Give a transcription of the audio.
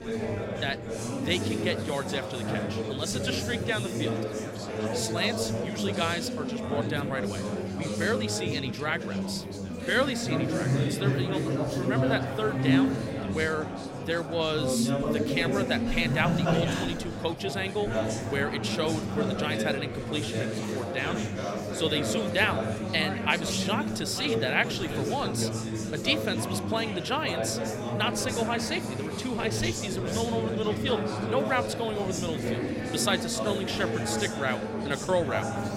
that they can get yards after the catch. Unless it's a streak down the field. Slants usually guys are just brought down right away. We barely see any drag routes. Barely see any drag routes. There you know remember that third down where there was the camera that panned out the all twenty-two coaches angle, where it showed where the Giants had an incompletion. It was a fourth down, yeah. so they zoomed out, and I was shocked to see that actually, for once, a defense was playing the Giants not single high safety. There were two high safeties. There was no one over the middle of the field. No routes going over the middle of the field besides a Sterling Shepard stick route and a curl route.